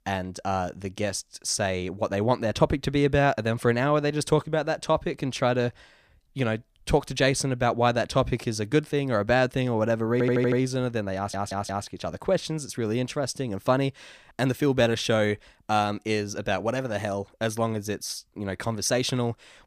and uh, the guests say what they want their topic to be about and then for an hour they just talk about that topic and try to, you know, talk to Jason about why that topic is a good thing or a bad thing or whatever reason and then they ask each other questions. It's really interesting and funny. And the Feel Better show um, is about whatever the hell, as long as it's, you know, conversational,